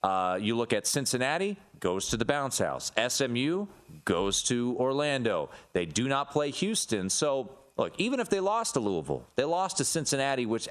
Uh, you look at Cincinnati, goes to the bounce house. SMU goes to Orlando. They do not play Houston. So. Look, even if they lost to Louisville, they lost to Cincinnati, which